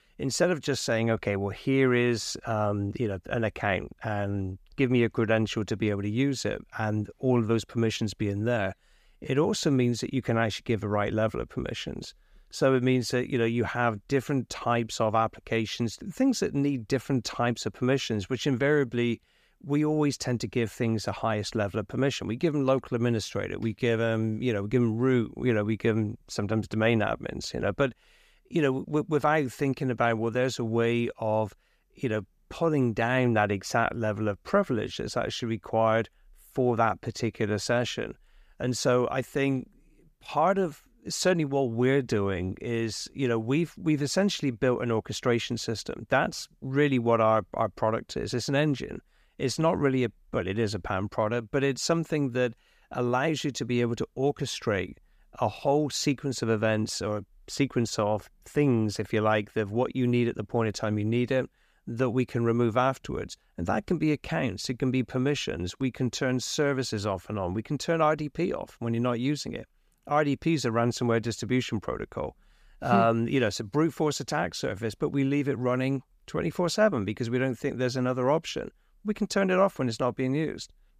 instead of just saying, Okay, well here is um you know an account and give me a credential to be able to use it and all of those permissions being there, it also means that you can actually give the right level of permissions. So it means that, you know, you have different types of applications, things that need different types of permissions, which invariably we always tend to give things the highest level of permission. We give them local administrator, we give them, you know, we give them root, you know, we give them sometimes domain admins, you know, but, you know, w- without thinking about, well, there's a way of, you know, pulling down that exact level of privilege that's actually required for that particular session. And so I think part of certainly what we're doing is, you know, we've, we've essentially built an orchestration system. That's really what our, our product is. It's an engine. It's not really a, but well, it is a pan product. But it's something that allows you to be able to orchestrate a whole sequence of events or a sequence of things, if you like, that of what you need at the point of time you need it, that we can remove afterwards. And that can be accounts, it can be permissions. We can turn services off and on. We can turn RDP off when you're not using it. RDP is a ransomware distribution protocol. Hmm. Um, you know, it's a brute force attack surface, but we leave it running twenty four seven because we don't think there's another option. We can turn it off when it's not being used.